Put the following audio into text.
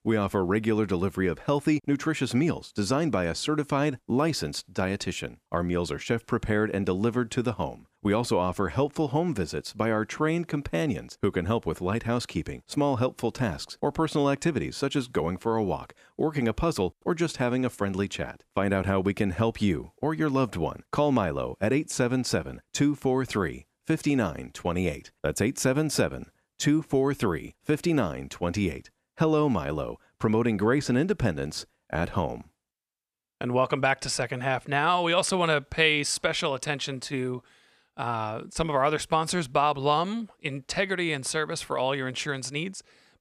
We offer regular delivery of healthy, nutritious meals designed by a certified, licensed dietitian. Our meals are chef-prepared and delivered to the home. We also offer helpful home visits by our trained companions who can help with light housekeeping, small helpful tasks, or personal activities such as going for a walk, working a puzzle, or just having a friendly chat. Find out how we can help you or your loved one. Call Milo at 877 877- 243-5928 that's 877-243-5928 hello milo promoting grace and independence at home and welcome back to second half now we also want to pay special attention to uh, some of our other sponsors bob lum integrity and service for all your insurance needs